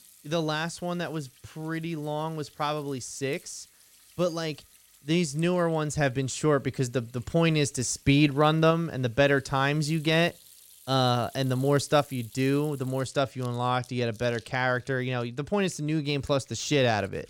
The last one that was pretty long was probably six. But like these newer ones have been short because the the point is to speed run them and the better times you get, uh, and the more stuff you do, the more stuff you unlock to get a better character. You know, the point is the new game plus the shit out of it.